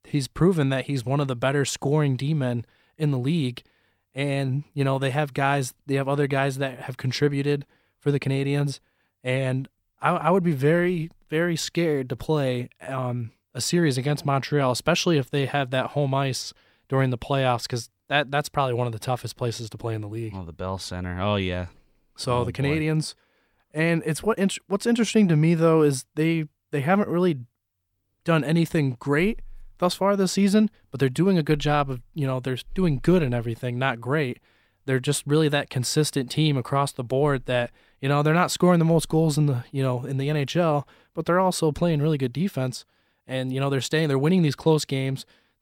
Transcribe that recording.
he's proven that he's one of the better scoring D-men in the league, and you know they have guys, they have other guys that have contributed for the Canadians, and I, I would be very, very scared to play um, a series against Montreal, especially if they have that home ice during the playoffs, because that that's probably one of the toughest places to play in the league. Oh, the Bell Center. Oh, yeah so oh the boy. canadians and it's what what's interesting to me though is they they haven't really done anything great thus far this season but they're doing a good job of you know they're doing good in everything not great they're just really that consistent team across the board that you know they're not scoring the most goals in the you know in the nhl but they're also playing really good defense and you know they're staying they're winning these close games